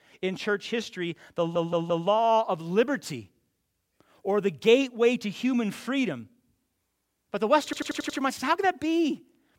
In church history, the law of liberty or the gateway to human freedom. But the Western mind says, How could that be?